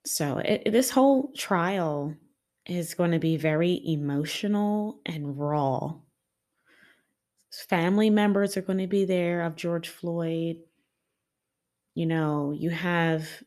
so it, it, this whole trial is going to be very emotional and raw family members are going to be there of george floyd you know you have